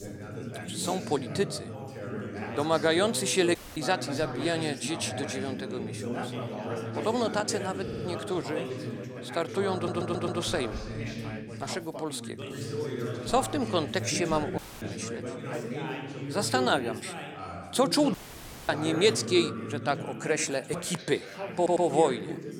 że są politycy, domagający się legalizacji zabijania dzieci do dziewiątego miesiąca. Podobno tacy nawet niektórzy startują do sejmu naszego polskiego. Co w tym kontekście mam nich myśleć? Zastanawiam się. Co czuł dowódca niemieckiej, że tak określę, ekipy po wojnie,